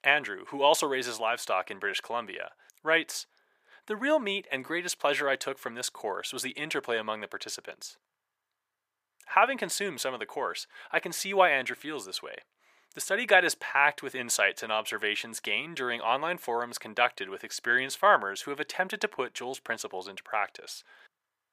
Andrew, who also raises livestock in British Columbia, writes, "The real meat and greatest pleasure I took from this course was the interplay among the participants." Having consumed some of the course, I can see why Andrew feels this way. The study guide is packed with insights and observations gained during online forums conducted with experienced farmers who have attempted to put Jules' principles into practice.